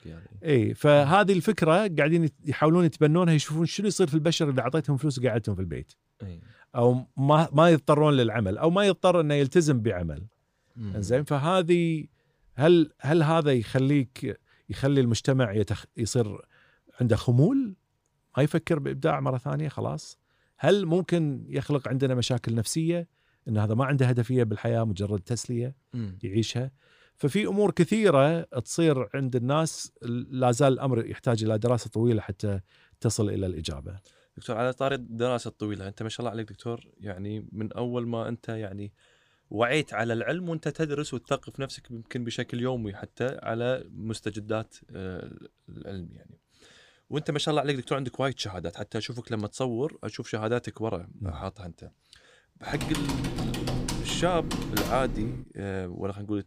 اي فهذه الفكره قاعدين يحاولون يتبنونها يشوفون شنو يصير في البشر اللي اعطيتهم فلوس وقعدتهم في البيت. أي. او ما ما يضطرون للعمل او ما يضطر انه يلتزم بعمل. زين فهذه هل هل هذا يخليك يخلي المجتمع يتخ يصير عنده خمول ما يفكر بابداع مره ثانيه خلاص هل ممكن يخلق عندنا مشاكل نفسيه ان هذا ما عنده هدفيه بالحياه مجرد تسليه يعيشها ففي امور كثيره تصير عند الناس لا زال الامر يحتاج الى دراسه طويله حتى تصل الى الاجابه. دكتور على طارئ دراسة الطويله انت ما شاء الله عليك دكتور يعني من اول ما انت يعني وعيت على العلم وانت تدرس وتثقف نفسك يمكن بشكل يومي حتى على مستجدات العلم يعني وانت ما شاء الله عليك دكتور عندك وايد شهادات حتى اشوفك لما تصور اشوف شهاداتك ورا حاطها انت بحق الشاب العادي ولا خلينا نقول